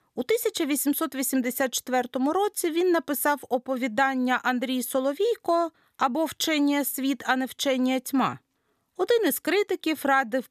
У 1884 році він написав оповідання Андрій Соловійко або вчення світ, а не вчення тьма. Один із критиків радив